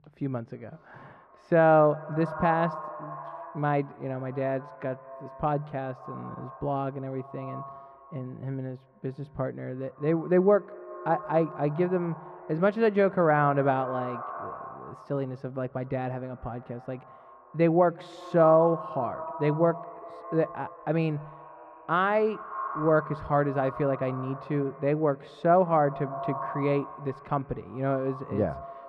few months ago so this past my you know my dad's got this podcast and his blog and everything and and him and his business partner they they, they work I, I i give them as much as i joke around about like the silliness of like my dad having a podcast like they work so hard they work i mean i work as hard as i feel like i need to they work so hard to to create this company you know it was, it's, yeah.